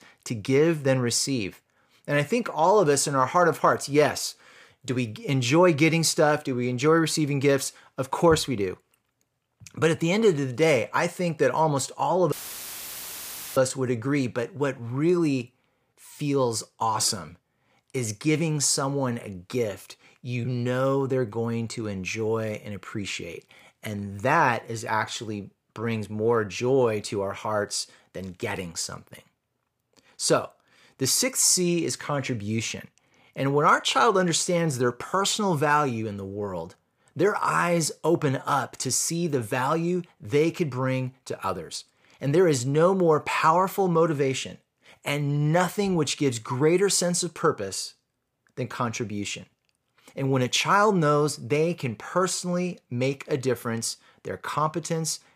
to give than receive. And I think all of us in our heart of hearts, yes, do we enjoy getting stuff? Do we enjoy receiving gifts? Of course we do. But at the end of the day, I think that almost all of us would agree but what really feels awesome is giving someone a gift you know they're going to enjoy and appreciate and that is actually brings more joy to our hearts than getting something. So, the 6th C is contribution. And when our child understands their personal value in the world, their eyes open up to see the value they could bring to others and there is no more powerful motivation and nothing which gives greater sense of purpose than contribution and when a child knows they can personally make a difference their competence